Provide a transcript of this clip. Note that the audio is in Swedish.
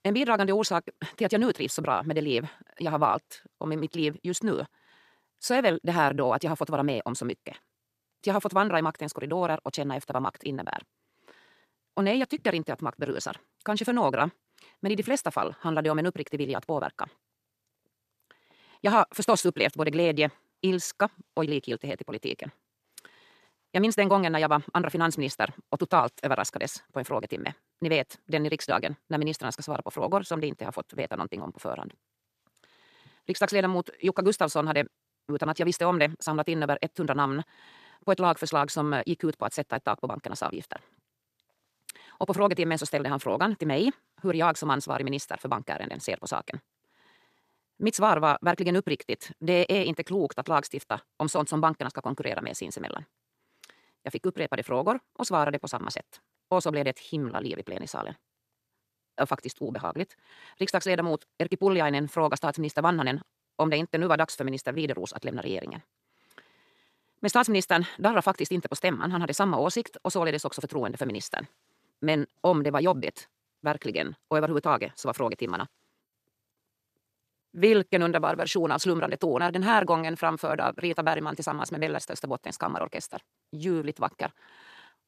En bidragande orsak till att jag nu trivs så bra med det liv jag har valt och med mitt liv just nu så är väl det här då att jag har fått vara med om så mycket. Att jag har fått vandra i maktens korridorer och känna efter vad makt innebär. Och nej, jag tycker inte att makt berusar. Kanske för några. Men i de flesta fall handlar det om en uppriktig vilja att påverka. Jag har förstås upplevt både glädje, ilska och likgiltighet i politiken. Jag minns den gången när jag var andra finansminister och totalt överraskades på en frågetimme. Ni vet den i riksdagen när ministrarna ska svara på frågor som de inte har fått veta någonting om på förhand. Riksdagsledamot Jukka Gustavsson hade utan att jag visste om det samlat in över 100 namn på ett lagförslag som gick ut på att sätta ett tak på bankernas avgifter. Och på frågetimmen så ställde han frågan till mig hur jag som ansvarig minister för bankärenden ser på saken. Mitt svar var verkligen uppriktigt. Det är inte klokt att lagstifta om sånt som bankerna ska konkurrera med sinsemellan. Jag fick upprepade frågor och svarade på samma sätt. Och så blev det ett himla liv i plenisalen. Faktiskt obehagligt. Riksdagsledamot Erkki Pulliainen frågar statsminister Vannhanen om det inte nu var dags för minister Wideros att lämna regeringen. Men statsministern darrade faktiskt inte på stämman. Han hade samma åsikt och således också förtroende för ministern. Men om det var jobbigt, verkligen och överhuvudtaget så var frågetimmarna vilken underbar version av slumrande toner, den här gången framförd av Rita Bergman tillsammans med Bellersta Österbottens kammarorkester. Ljuvligt vacker.